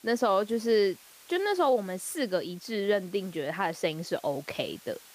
那时候就是，就那时候我们四个一致认定，觉得他的声音是 OK 的